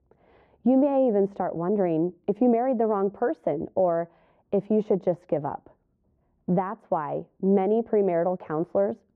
You may even start wondering if you married the wrong person or if you should just give up. That's why many premarital counselors